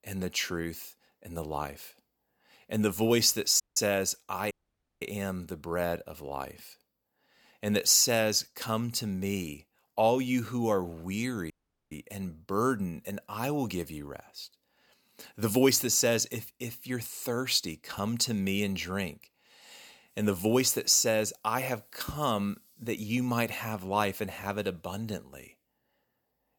and the truth and the life. And the voice that says, I am the bread of life. And that says, Come to me, all you who are weary and burdened, and I will give you rest. The voice that says, If, if you're thirsty, come to me and drink. And the voice that says, I have come. That you might have life and have it abundantly.